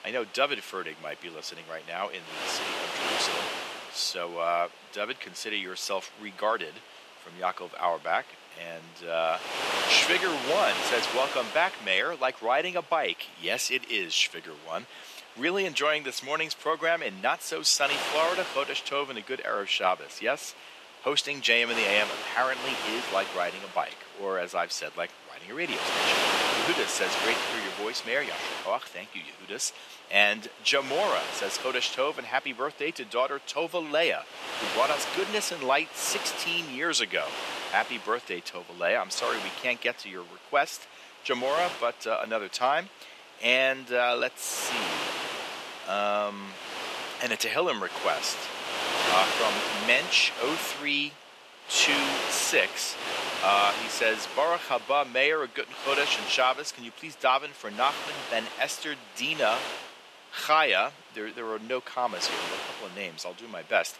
I know David Fertig might be listening right now in the city of Jerusalem. So, uh, David, consider yourself regarded from Yaakov Auerbach. And uh, Schfigger1 says, Welcome back, Mayor. Like riding a bike. Yes, it is Schfigger1. Really enjoying this morning's program in not so sunny Florida. Chodesh Tov and a good Arab Shabbos. Yes? Hosting JM and the AM apparently is like riding a bike, or as I've said, like riding a radio station. Yehudas says, great to hear your voice, Mayor Yashar Koch. Thank you, Yehudas. And Jamora says, Chodesh Tov, and happy birthday to daughter Tova Leah, who brought us goodness and light 16 years ago. Happy birthday, Tova Leah. I'm sorry we can't get to your request, Jamora, but uh, another time. And uh, let's see. Um, and a Tehillim request uh, from Mensch o three, two six. Uh he says Baruch Haba, Mayor of Guttenkhodesh, and Chodesh and Shabbos. Can you please daven for Nachman Ben Esther Dina Chaya? There, there are no commas here. There are a couple of names. I'll do my best.